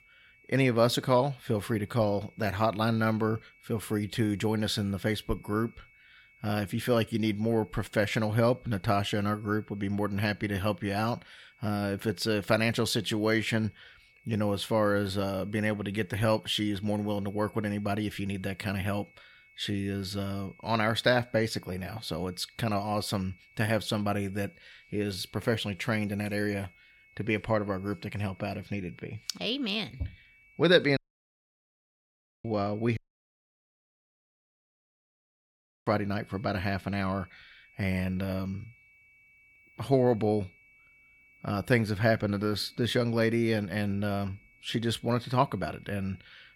any of us a call. feel free to call that hotline number. feel free to join us in the facebook group. Uh, if you feel like you need more professional help, natasha and our group would be more than happy to help you out. Uh, if it's a financial situation, you know, as far as uh, being able to get the help, she is more than willing to work with anybody. if you need that kind of help, she is uh, on our staff basically now. so it's kind of awesome to have somebody that is professionally trained in that area to be a part of our group that can help out if needed be. amen. With that being uh, we had Friday night for about a half an hour, and um, horrible uh, things have happened to this, this young lady, and, and uh, she just wanted to talk about it.